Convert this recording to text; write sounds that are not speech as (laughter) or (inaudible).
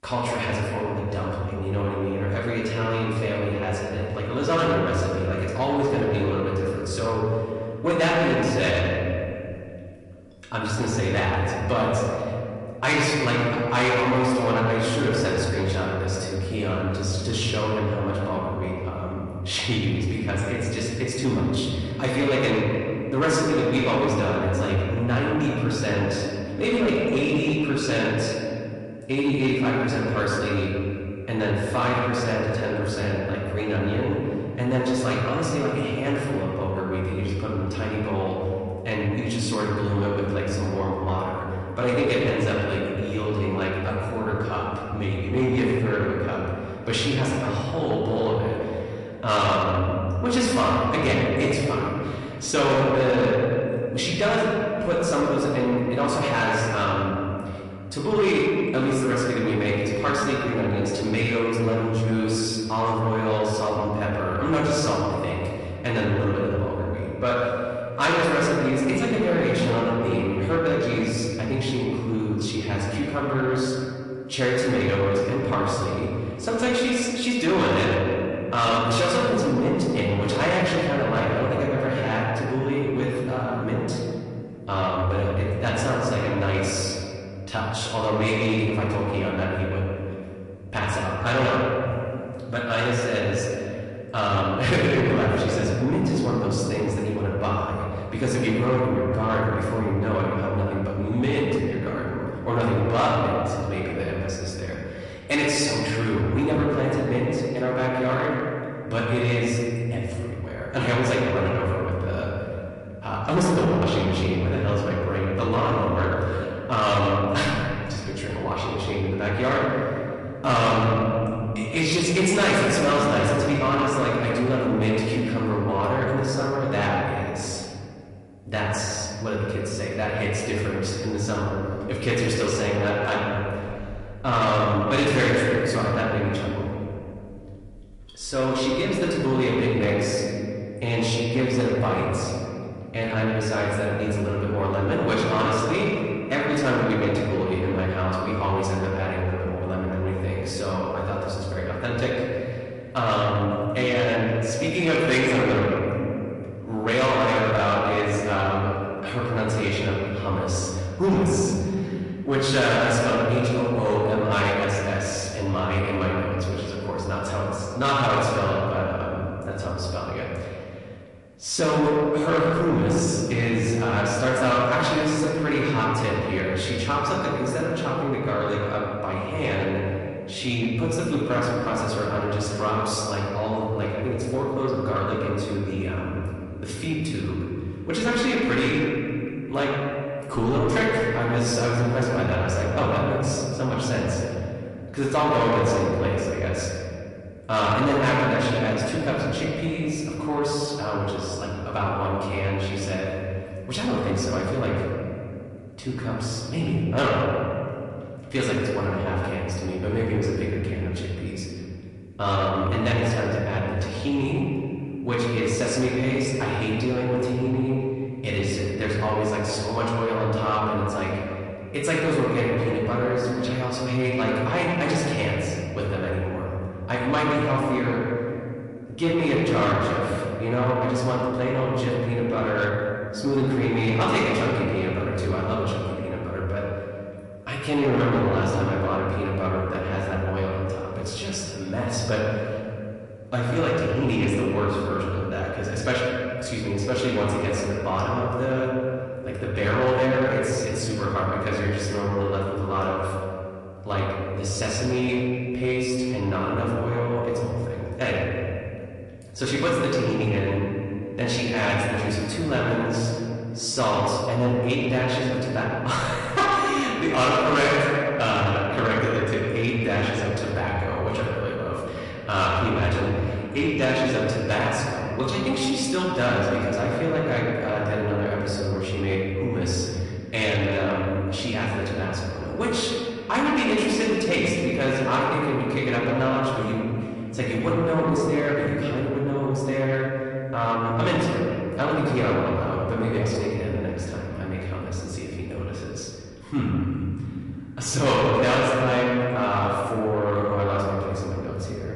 culture has a form of a dumpling. You know what I mean? Or every Italian family has it, like a lasagna recipe. Like it's always going to be a little bit different. So, with that being said, I'm just going to say that. But I just like I, I almost want to. I should have sent a screenshot of this to Keon just to, to show him how much bulgur wheat um, she used because it's just it's too much. I feel like in the recipe that we've always done it's like 90% maybe like 80% 80 85% parsley and then 5% to 10% like green onion and then just like honestly like a handful of bulgur wheat that you just put in the tiny bowl and you just sort of bloom it with like some warm water but i think it ends up like yielding like a quarter cup maybe maybe a third of a cup but she has like a whole bowl of it um which is fine again it's fine so the, she does put some of those, and it also has um, tabbouleh, at least the recipe that we make, is parsley, green onions, tomatoes, lemon juice, olive oil, salt and pepper. Or not just salt, I think, and then a the little bit of the bulgur wheat. But Ina's recipes, it's like a variation on a theme. Her veggies, I think she includes, she has cucumbers, cherry tomatoes, and parsley. So it's like she's, she's doing it. Um, she also puts mint in, which I actually kind of like. I don't think I've ever had tabbouleh with uh, mint, um, but it, it, that sounds like a nice touch. Although, maybe if I told Key on that, he would pass out. I don't know. But Ina says. Um, it made me laugh. She says, Mint is one of those things that you want to buy, because if you grow it in your garden, before you know it, you'll have nothing but mint in your garden. Or nothing but mint is maybe the emphasis there. And it's so true. We never planted mint in our backyard, but it is everywhere. And I always like run it over with the uh I almost said the washing machine. Where the hell is my brain? The lawnmower. Um (laughs) just picturing a washing machine in the backyard. Um it's just it's nice. It smells nice, and to be honest, like I do love a mint cucumber water in the summer. That is, that's what do the kids say. That hits different in the summer. If kids are still saying that, I don't know. Um, but it's very true. So I, that made me chuckle. So she gives the tabbouleh a big mix, and she gives it a bite, and Ina decides that it needs a little bit more lemon. Which honestly. Every time that we made tabbouleh in my house, we always end up adding a little bit more lemon than we think. So I thought this is very authentic. Um, and speaking of things that I'm gonna rail Ina about is um, her pronunciation of hummus, hummus, which uh, I spelled h o o m i s s in my in my notes, which is of course not how it's not how it's spelled, but um, that's how I'm spelling it. So her hummus is uh starts out actually this is a pretty hot tip here. She chops up the instead of chopping the garlic up by hand, she puts the food press processor on and just drops like all like I think it's four cloves of garlic into the um the feed tube, which is actually a pretty like cool little trick. I was I was impressed by that. I was like, "Oh, that makes so much sense because it's all going to the same place, I guess." Uh, and then after that, she adds two cups of chickpeas, of course, uh, which is like about one can. She said, which I don't think so. I feel like two cups, maybe. I don't know. It feels like it's one and a half cans to me, but maybe it was a bigger can of chickpeas. Um, and then it's time to add the tahini, which is sesame paste. I hate dealing with tahini. It is there's always like so much oil on top, and it's like it's like those organic peanut butters, which I also hate. Like I I just can't with them anymore. I, it might be healthier. Give me a jar jif, you know. I just want the plain old jif peanut butter, smooth and creamy. I'll take a chunky peanut butter too. I love a chunky peanut butter, but I can't even remember the last time I bought a peanut butter that has that oil on top. It's just a mess. But I feel like tahini is the worst version of that, because especially excuse me, especially once it gets to the bottom of the like the barrel there, it's it's super hard because you're just normally left with a lot of like the sesame. Paste and not enough oil—it's a whole thing. Anyway, so she puts the tahini in, then she adds the juice of two lemons, salt, and then eight dashes of tobacco (laughs) The autocorrect uh, corrected it to eight dashes of tobacco, which I really love. Uh, can you imagine? Eight dashes of Tabasco, which I think she still does because I feel like I uh, did another episode where she made hummus, and um, she adds the Tabasco in it, which. I would be interested to taste because I think it would kick it up a notch. But you, it's like you wouldn't know it was there, but you kind of would know it was there. Um, I'm into it. I don't think Keon would allow it, but maybe I'll sneak it in the next time I make hummus and see if he notices. Hmm. So now it's time uh, for. Oh, I lost my place in my notes here.